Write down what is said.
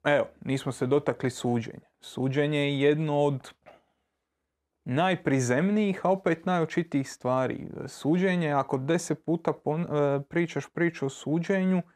evo, nismo se dotakli suđenja suđenje je jedno od najprizemnijih, a opet najočitijih stvari. Suđenje, ako deset puta pričaš priču o suđenju,